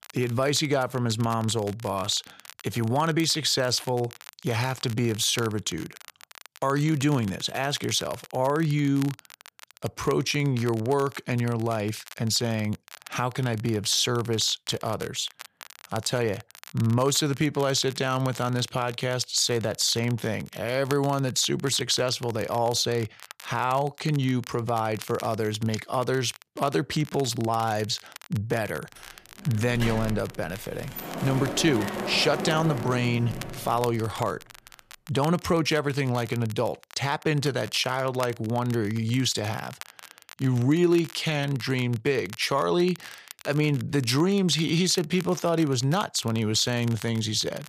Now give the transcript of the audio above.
the advice he got from his mom's old boss if you want to be successful, you have to be of servitude. Are you doing this? Ask yourself Are you approaching your work and your life and saying, how can I be of service to others? I'll tell you, most of the people I sit down with on this podcast say that same thing. Everyone that's super successful, they all say, "How can you provide for others, make others, other people's lives better? Then you'll end up benefiting. Number two, shut down the brain, follow your heart. Don't approach everything like an adult. Tap into that childlike wonder you used to have. You really can dream big, Charlie. I mean, the dreams he, he said people thought he was nuts when he was saying the things he said,